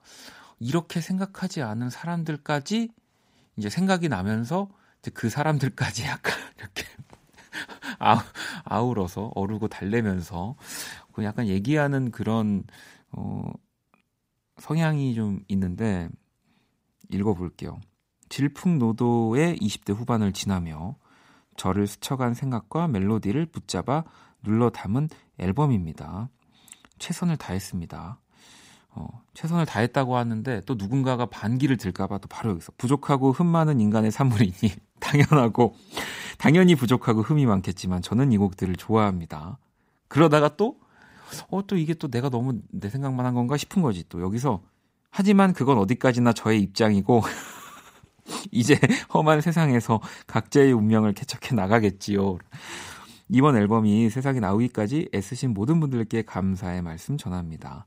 이렇게 생각하지 않은 사람들까지 이제 생각이 나면서 이제 그 사람들까지 약간 이렇게 아우어서 어르고 달래면서 그 약간 얘기하는 그런 어 성향이 좀 있는데 읽어 볼게요. 질풍노도의 20대 후반을 지나며 저를 스쳐간 생각과 멜로디를 붙잡아 눌러 담은 앨범입니다. 최선을 다했습니다. 어, 최선을 다했다고 하는데 또 누군가가 반기를 들까봐 또 바로 여기서. 부족하고 흠 많은 인간의 산물이니. 당연하고, 당연히 부족하고 흠이 많겠지만 저는 이 곡들을 좋아합니다. 그러다가 또, 어, 또 이게 또 내가 너무 내 생각만 한 건가 싶은 거지. 또 여기서. 하지만 그건 어디까지나 저의 입장이고, 이제 험한 세상에서 각자의 운명을 개척해 나가겠지요. 이번 앨범이 세상에 나오기까지 애쓰신 모든 분들께 감사의 말씀 전합니다.